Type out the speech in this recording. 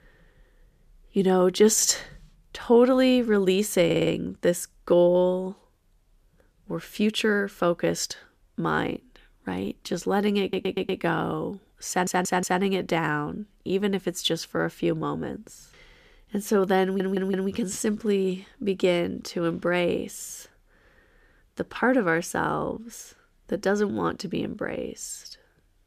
You know, just totally releasing this goal or future focused mind, right? Just letting it go, setting it down, even if it's just for a few moments. And so then we can simply begin to embrace the part of ourselves. That doesn't want to be embraced.